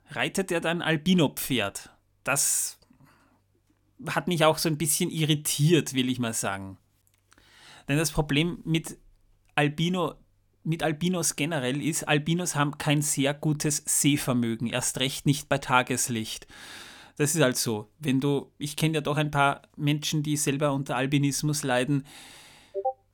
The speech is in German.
Reitet er ein Albino-Pferd? Das hat mich auch so ein bisschen irritiert, will ich mal sagen. Denn das Problem mit Albino mit Albinos generell ist Albinos haben kein sehr gutes Sehvermögen erst recht nicht bei Tageslicht. Das ist halt so, wenn du ich kenne ja doch ein paar Menschen, die selber unter Albinismus leiden.